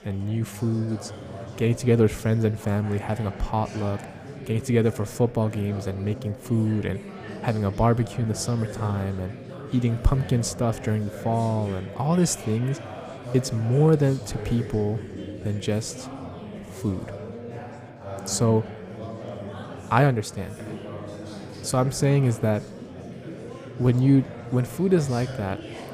and new foods, getting together with friends and family, having a potluck, getting together for football games and making food and having a barbecue in the summertime and eating pumpkin stuff during the fall and all these things it's more than to people than just food. So I understand that. So what I'm saying is that when you when food is like that